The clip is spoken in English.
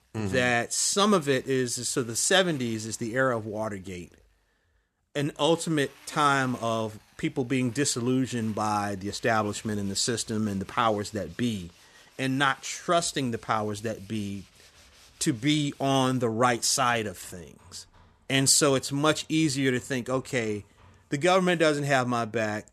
that some of it is so the '70s is the era of Watergate. An ultimate time of people being disillusioned by the establishment and the system and the powers that be, and not trusting the powers that be to be on the right side of things. And so it's much easier to think okay, the government doesn't have my back,